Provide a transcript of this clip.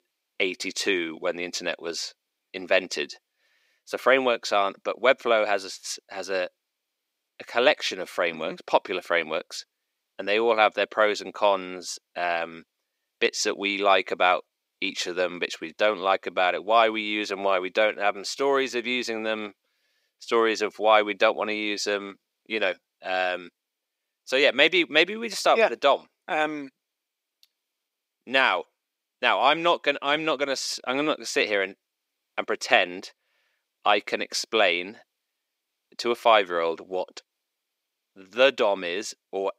when the internet was invented so frameworks aren't but webflow has a has a a collection of frameworks mm-hmm. popular frameworks and they all have their pros and cons um, bits that we like about each of them which we don't like about it why we use them why we don't have them stories of using them stories of why we don't want to use them you know um so yeah maybe maybe we just start yeah. with the dom um now now i'm not gonna i'm not gonna i'm not gonna sit here and and pretend i can explain to a five-year-old what the dom is or